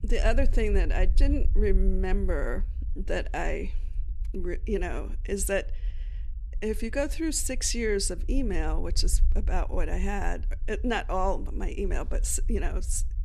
the other thing that I didn't remember that I you know is that if you go through 6 years of email which is about what I had not all of my email but you know